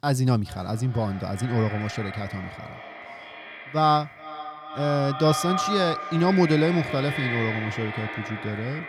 از اینا میخرن از این باندا از این اوراق و مشارکت ها میخرن و داستان چیه اینا مدل های مختلف این اوراق و مشارکت وجود داره